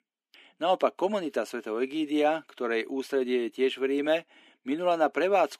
Naopak komunita svetov Egídia, ktorej ústredie je tiež v Ríme, minula na